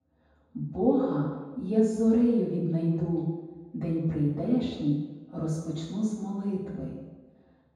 Бога я з зорею віднайду, день прийдешній розпочну з молитви.